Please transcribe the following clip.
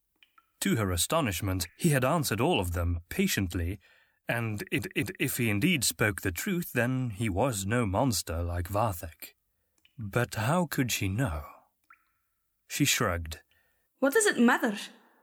To her astonishment, he had answered all of them patiently, and if he indeed spoke the truth, then he was no monster like Vathek. But how could she know? she shrugged. what does it matter